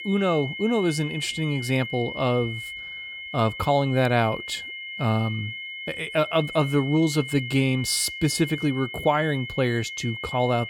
Uno Uno is an interesting example of of calling that out um, of, of the rules of the game specifically requiring players to call out